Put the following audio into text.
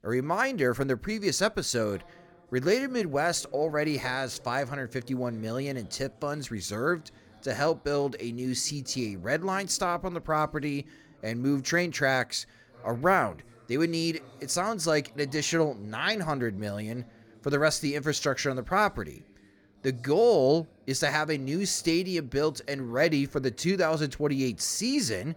A reminder from the previous episode, RELATED MIDWEST already has 551 million in tip funds reserved to help build a new CTA Red Line stop on the property and move train tracks around. They would need it sounds like an additional 900 million for the rest of the infrastructure on the property. The goal is to have a new stadium built and ready for the 2028 season,